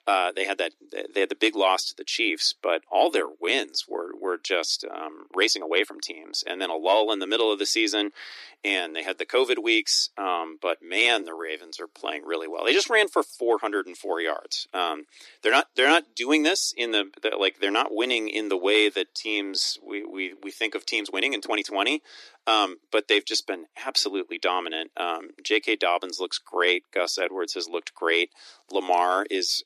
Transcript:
Uh, they had that they had the big loss to the Chiefs, but all their wins were, were just um, racing away from teams and then a lull in the middle of the season. And they had the covid weeks. Um, but man, the Ravens are playing really well. They just ran for four hundred and four yards. Um, they're not they're not doing this in the they're like they're not winning in the way that teams we, we, we think of teams winning in twenty twenty. Um, but they've just been absolutely dominant. Um, JK. Dobbins looks great. Gus Edwards has looked great. Lamar is,